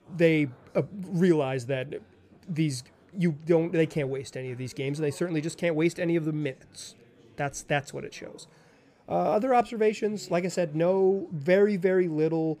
they uh, realize that these you don't. They can't waste any of these games, and they certainly just can't waste any of the minutes. That's that's what it shows. Uh, other observations, like I said, no, very very little